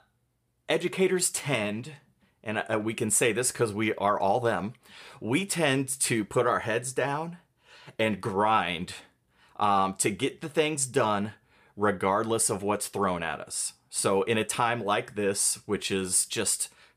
educators tend and we can say this cuz we are all them, we tend to put our heads down and grind um to get the things done regardless of what's thrown at us. So in a time like this which is just